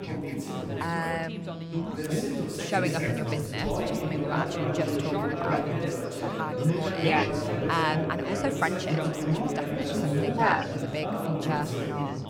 um Showing up in your business, which is something we were actually just talking about when we just said hi this morning, yeah. um, and also friendships, which was definitely something yeah. that was a big feature in our